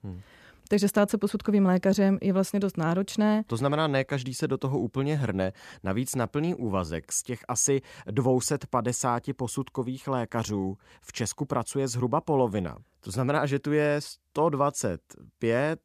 Takže stát se posudkovým lékařem je vlastně dost náročné. To znamená, ne každý se do toho úplně hrne. Navíc na plný úvazek z těch asi 250 posudkových lékařů v Česku pracuje zhruba polovina. To znamená, že tu je 125